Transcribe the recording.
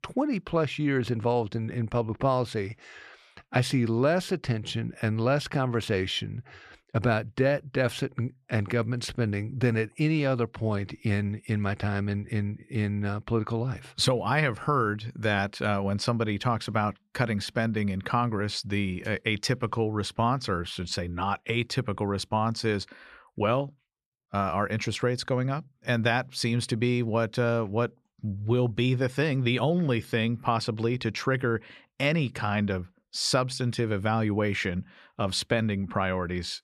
twenty plus years involved in, in public policy. I see less attention and less conversation about debt deficit and government spending than at any other point in in my time in in, in uh, political life. So I have heard that uh, when somebody talks about cutting spending in Congress, the uh, atypical response or I should say not atypical response is, well, uh, are interest rates going up? And that seems to be what uh, what will be the thing. the only thing possibly to trigger any kind of Substantive evaluation of spending priorities